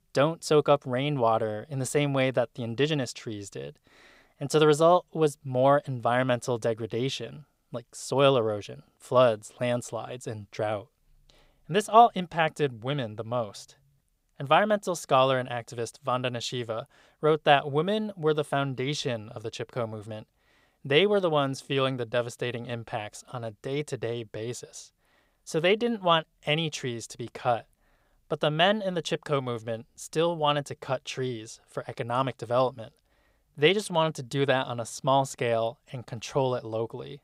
don't soak up rainwater in the same way that the indigenous trees did. And so the result was more environmental degradation, like soil erosion, floods, landslides, and drought. And this all impacted women the most. Environmental scholar and activist Vanda Nashiva wrote that women were the foundation of the Chipko movement. They were the ones feeling the devastating impacts on a day-to-day basis. So they didn't want any trees to be cut. But the men in the Chipko movement still wanted to cut trees for economic development. They just wanted to do that on a small scale and control it locally.